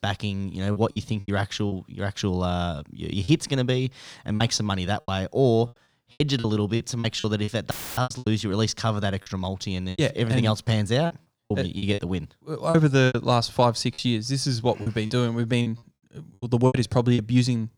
backing you know what you think your actual your actual uh your, your hit's going to be and make some money that way. or... Hedge it a little bit to make sure that if that does lose, you at least cover that extra multi, and then yeah, if everything else pans out. Boom, it, you get the win. Over the last five six years, this is what we've been doing. We've been well, the word is probably abusing